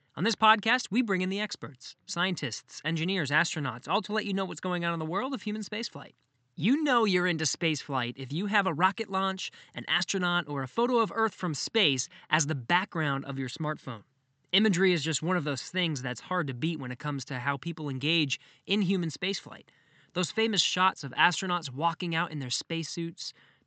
On this podcast, we bring in the experts, scientists, engineers, astronauts, all to let you know what's going on in the world of human spaceflight. You know you're into spaceflight if you have a rocket launch, an astronaut, or a photo of Earth from space as the background of your smartphone. Imagery is just one of those things that's hard to beat when it comes to how people engage in human spaceflight. Those famous shots of astronauts walking out in their spacesuits,